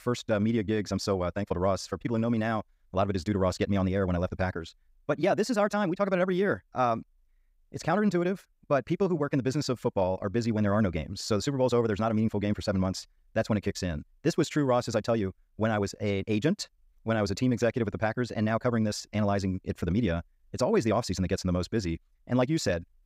first uh, media gigs. I'm so uh, thankful to Ross for people who know me now. A lot of it is due to Ross getting me on the air when I left the Packers. But yeah, this is our time. We talk about it every year. Um, it's counterintuitive. But people who work in the business of football are busy when there are no games. So the Super Bowl is over. There's not a meaningful game for seven months. That's when it kicks in. This was true, Ross, as I tell you, when I was an agent, when I was a team executive with the Packers, and now covering this, analyzing it for the media. It's always the offseason that gets them the most busy. And like you said...